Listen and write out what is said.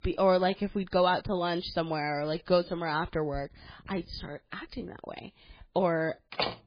be, or like if we'd go out to lunch somewhere, or like go somewhere after work, I'd start acting that way, or